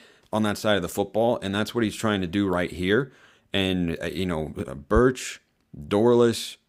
on that side of the football and that's what he's trying to do right here and uh, you know birch dorlis